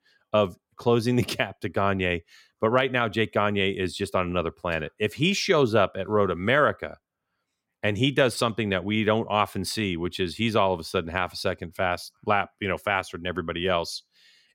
of closing the gap to Gagne. But right now Jake Gagne is just on another planet. If he shows up at Road America and he does something that we don't often see, which is he's all of a sudden half a second fast lap, you know, faster than everybody else